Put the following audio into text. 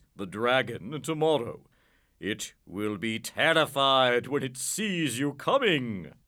the dragon tomorrow. It will be terrified when it sees you coming.